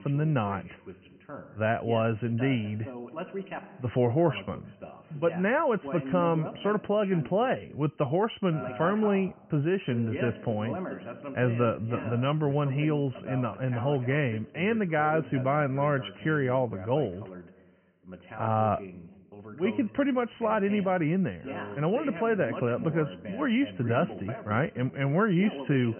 than not that was indeed the four horsemen. But now it's become sort of plug and play with the horsemen firmly positioned at this point as the, the, the number one heels in the in the whole game and the guys who by and large carry all the gold, uh we could pretty much slide anybody in there. And I wanted to play that clip because we're used to Dusty, right? And and we're used to